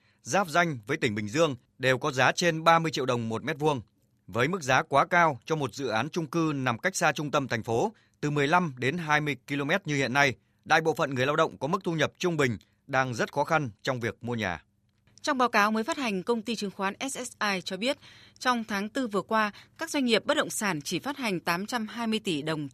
giáp danh với tỉnh Bình Dương đều có giá trên 30 triệu đồng một mét vuông. Với mức giá quá cao cho một dự án chung cư nằm cách xa trung tâm thành phố từ 15 đến 20 km như hiện nay, đại bộ phận người lao động có mức thu nhập trung bình đang rất khó khăn trong việc mua nhà. Trong báo cáo mới phát hành, công ty chứng khoán SSI cho biết, trong tháng 4 vừa qua, các doanh nghiệp bất động sản chỉ phát hành 820 tỷ đồng